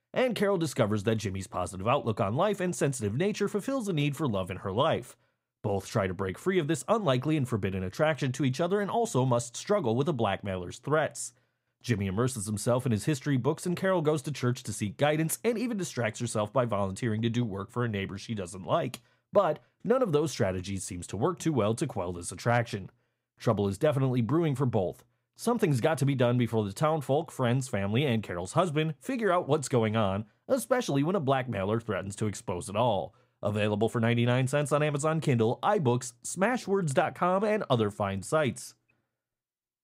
And Carol discovers that Jimmy's positive outlook on life and sensitive nature fulfills a need for love in her life. Both try to break free of this unlikely and forbidden attraction to each other and also must struggle with a blackmailer's threats. Jimmy immerses himself in his history books and Carol goes to church to seek guidance and even distracts herself by volunteering to do work for a neighbor she doesn't like, but none of those strategies seems to work too well to quell this attraction. Trouble is definitely brewing for both. Something's got to be done before the town folk, friends, family, and Carol's husband figure out what's going on, especially when a blackmailer threatens to expose it all. Available for 99 cents on Amazon Kindle, iBooks, Smashwords.com, and other fine sites.